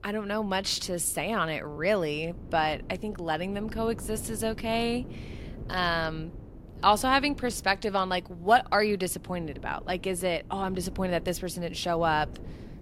I don't know much to say on it really, but I think letting them coexist is okay. Um also having perspective on like what are you disappointed about? Like is it, oh, I'm disappointed that this person didn't show up.